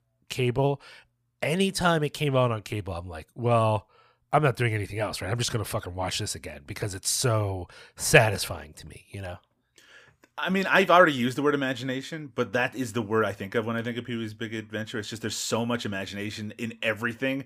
cable, anytime it came out on cable, I'm like, well, I'm not doing anything else, right? I'm just going to fucking watch this again because it's so satisfying to me, you know? i mean i've already used the word imagination but that is the word i think of when i think of pee wee's big adventure it's just there's so much imagination in everything